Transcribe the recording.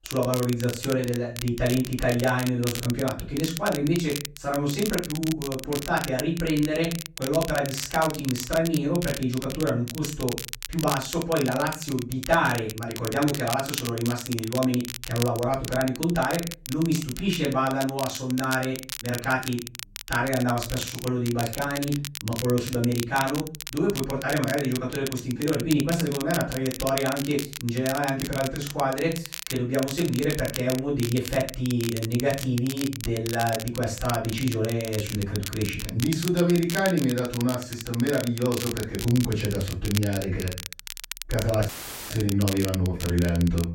sulla valorizzazione del, dei talenti italiani o del nostro campionato, che le squadre invece saranno sempre più eh, portate a riprendere quell'opera di scouting straniero perché i giocatori hanno un costo più basso. Poi la Lazio di Tare. Ma ricordiamo che la Lazio sono rimasti degli uomini che hanno lavorato per anni. Con Tare non mi stupisce, vadano a sondare mercati. Tare andava spesso su quello dei Balcani, ma quello sudamericano dove puoi portare magari dei giocatori a costi inferiori. Quindi questa secondo me è una traiettoria anche in generale anche per altre squadre che dobbiamo seguire perché è uno degli effetti negativi della, di questa decisione sul decreto crescita. Di sudamericani mi hai dato un assist meraviglioso perché comunque c'è da sottolineare che Catalazzi e Rinovi vanno molto a rilento